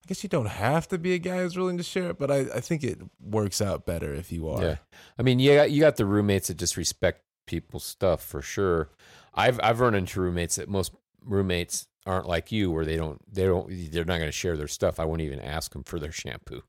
I guess you don't have to be a guy who's willing to share it, but I, I think it works out better if you are. Yeah. I mean, yeah, you, you got the roommates that disrespect people's stuff for sure. I've, I've run into roommates that most roommates aren't like you, where they don't, they don't, they're not going to share their stuff. I wouldn't even ask them for their shampoo.